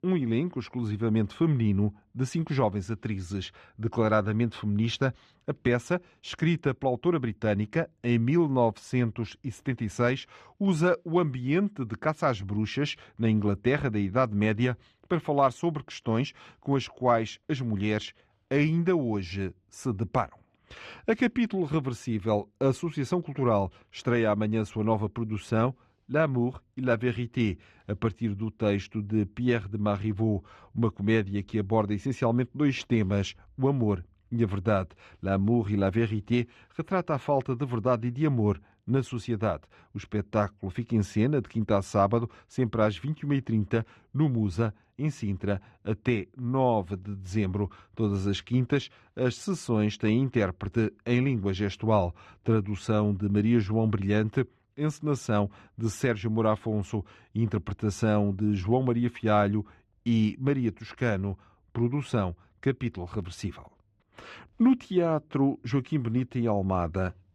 um elenco exclusivamente feminino de cinco jovens atrizes declaradamente feminista, a peça, escrita pela autora britânica em 1976, usa o ambiente de caça às bruxas na Inglaterra da Idade Média para falar sobre questões com as quais as mulheres ainda hoje se deparam. A capítulo reversível, A Associação Cultural, estreia amanhã sua nova produção, L'Amour et la Vérité, a partir do texto de Pierre de Marivaux, uma comédia que aborda essencialmente dois temas, o amor e a verdade. L'Amour e la Vérité retrata a falta de verdade e de amor, na Sociedade, o espetáculo fica em cena de quinta a sábado, sempre às 21h30, no Musa em Sintra, até 9 de dezembro. Todas as quintas, as sessões têm intérprete em Língua Gestual, tradução de Maria João Brilhante, encenação de Sérgio Morafonso, Afonso, interpretação de João Maria Fialho e Maria Toscano, produção capítulo Reversível no teatro, Joaquim Benito em Almada.